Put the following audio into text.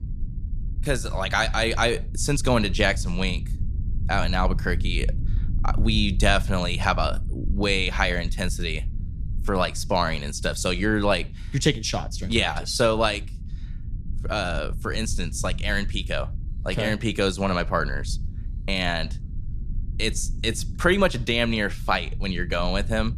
because like I, I i since going to jackson wink out in albuquerque we definitely have a way higher intensity for like sparring and stuff so you're like you're taking shots right yeah the so like uh, for instance, like Aaron Pico, like okay. Aaron Pico is one of my partners, and it's it's pretty much a damn near fight when you're going with him.